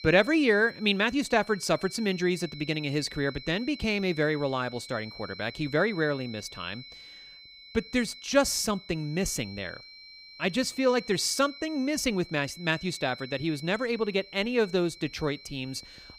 But every year, I mean, Matthew Stafford suffered some injuries at the beginning of his career, but then became a very reliable starting quarterback. He very rarely missed time. But there's just something missing there. I just feel like there's something missing with Matthew Stafford that he was never able to get any of those Detroit teams